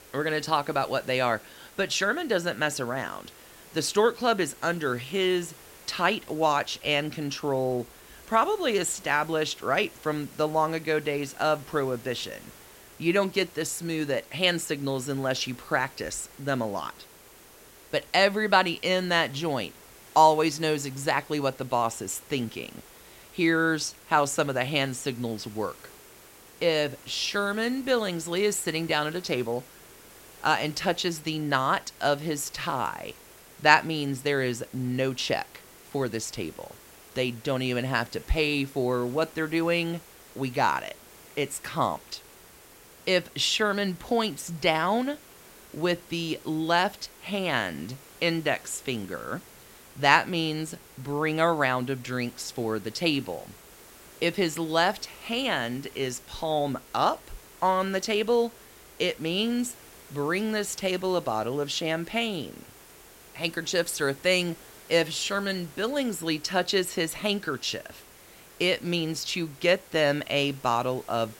going to talk about what they are. But Sherman doesn't mess around. The store club is under his tight watch and control, probably established right from the long ago days of prohibition. You don't get this smooth at hand signals unless you practice them a lot. But everybody in that joint always knows exactly what the boss is thinking. Here's how some of the hand signals work. If Sherman Billingsley is sitting down at a table uh, and touches the knot of his tie, that means there is no check for this table. They don't even have to pay for what they're doing. We got it, it's comped. If Sherman points down, with the left hand index finger, that means bring a round of drinks for the table. If his left hand is palm up on the table, it means bring this table a bottle of champagne. Handkerchiefs are a thing. If Sherman Billingsley touches his handkerchief, it means to get them a bottle of